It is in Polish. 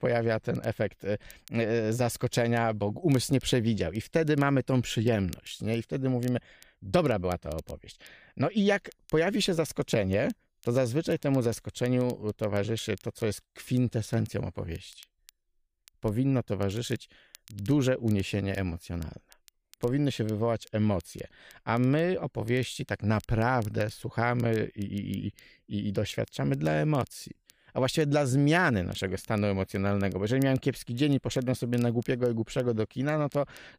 ten efekt zaskoczenia, bo umysł nie przewidział. I wtedy mamy tą przyjemność. nie? I wtedy mówimy, dobra była ta opowieść. No i jak pojawi się zaskoczenie, to zazwyczaj temu zaskoczeniu towarzyszy to, co jest kwintesencją opowieści, powinno towarzyszyć duże uniesienie emocjonalne. Powinny się wywołać emocje, a my opowieści tak naprawdę słuchamy i, i, i doświadczamy dla emocji, a właściwie dla zmiany naszego stanu emocjonalnego. Bo jeżeli miałem kiepski dzień i poszedłem sobie na głupiego i głupszego do kina, no to